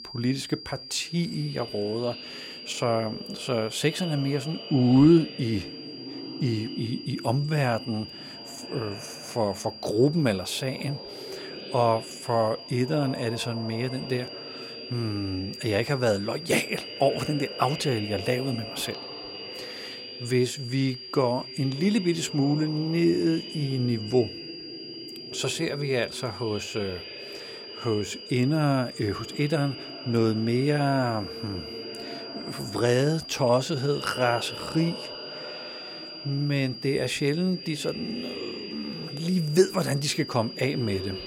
politiske parti, jeg råder. Så, så sexen er mere sådan ude i, i, i, i omverdenen for, for, for gruppen eller sagen. Og for edderen er det sådan mere den der, hmm, at jeg ikke har været lojal over den der aftale, jeg lavede med mig selv. Hvis vi går en lille bitte smule ned i niveau. Så ser vi altså hos, øh, hos, indere, øh, hos etteren noget mere hmm, vrede, tossethed, raseri, men det er sjældent, de sådan, øh, lige ved, hvordan de skal komme af med det.